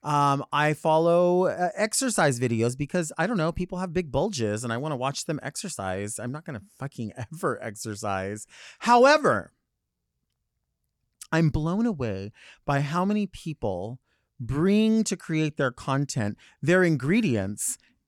I follow uh, exercise videos because I don't know, people have big bulges, and I want to watch them exercise. I'm not going to fucking ever exercise. However, I'm blown away by how many people bring to create their content their ingredients